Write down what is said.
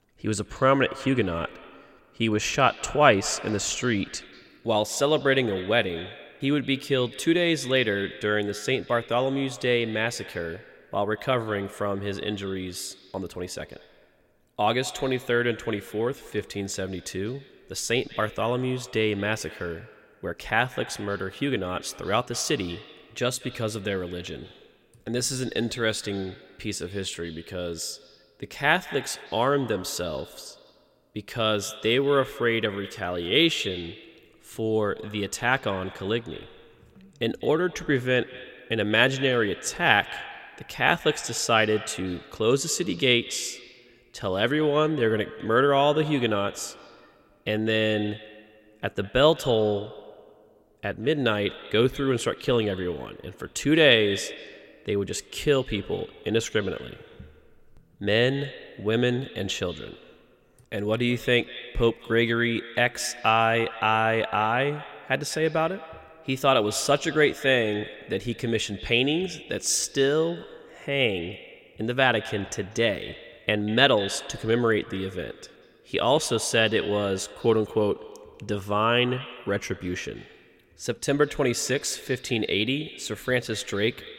He was a prominent Huguenot. He was shot twice in the street while celebrating a wedding. He would be killed two days later during the St. Bartholomew's Day Massacre while recovering from his injuries on the 22nd. August 23rd and 24th, 1572, the St. Bartholomew's Day Massacre, where Catholics murder Huguenots throughout the city just because of their religion. And this is an interesting piece of history because the Catholics armed themselves because they were afraid of retaliation. For the attack on Caligny. In order to prevent an imaginary attack, the Catholics decided to close the city gates, tell everyone they're going to murder all the Huguenots, and then at the bell toll at midnight, go through and start killing everyone. And for two days, they would just kill people indiscriminately men, women, and children. And what do you think? Pope Gregory XIII had to say about it. He thought it was such a great thing that he commissioned paintings that still hang in the Vatican today and medals to commemorate the event. He also said it was, quote unquote, divine retribution. September 26, 1580, Sir Francis Drake